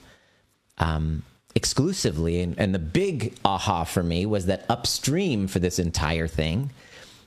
um, exclusively. And, and the big aha for me was that upstream for this entire thing